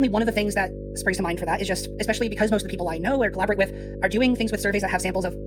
one of the things that springs to mind for that is just especially because most of the people i know or collaborate with are doing things with surveys that have samples of